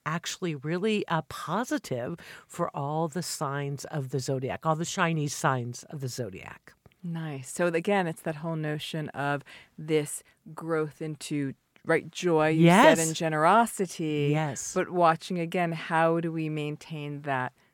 actually really uh, positive for all the signs of the zodiac all the shiny signs of the zodiac nice so again it's that whole notion of this growth into right joy you yes. said and generosity yes but watching again how do we maintain that